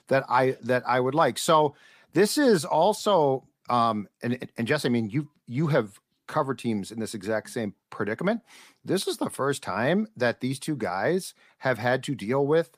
that I that I would like. So this is also um, and and Jesse, I mean you you have cover teams in this exact same predicament this is the first time that these two guys have had to deal with